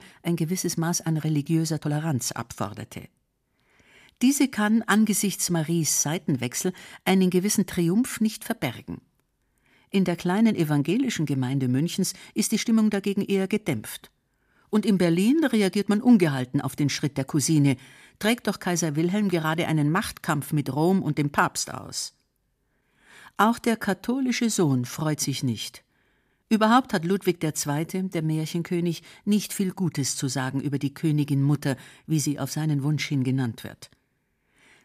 ein gewisses Maß an religiöser Toleranz abforderte. Diese kann, angesichts Maries Seitenwechsel, einen gewissen Triumph nicht verbergen. In der kleinen evangelischen Gemeinde Münchens ist die Stimmung dagegen eher gedämpft. Und in Berlin reagiert man ungehalten auf den Schritt der Cousine, trägt doch Kaiser Wilhelm gerade einen Machtkampf mit Rom und dem Papst aus. Auch der katholische Sohn freut sich nicht. Überhaupt hat Ludwig II., der Märchenkönig, nicht viel Gutes zu sagen über die Königin Mutter, wie sie auf seinen Wunsch hin genannt wird.